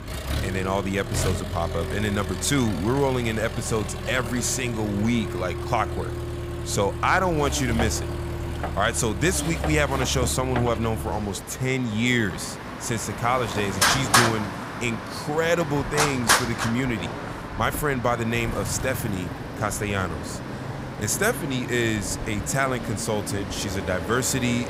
and then all the episodes will pop up. And then, number two, we're rolling in episodes every single week like clockwork. So I don't want you to miss it. All right. So this week we have on the show someone who I've known for almost 10 years since the college days, and she's doing incredible things for the community. My friend by the name of Stephanie Castellanos. And Stephanie is a talent consultant. She's a diversity